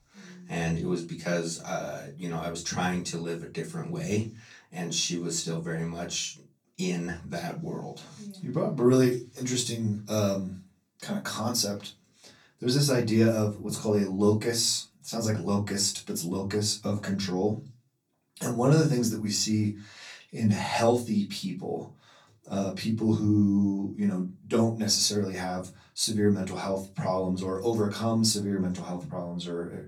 Mm. And it was because, uh, you know, I was trying to live a different way and she was still very much in that world. Yeah. You brought up a really interesting um, kind of concept there's this idea of what's called a locus. It sounds like locust, but it's locus of control. And one of the things that we see in healthy people, uh, people who you know don't necessarily have severe mental health problems or overcome severe mental health problems or, or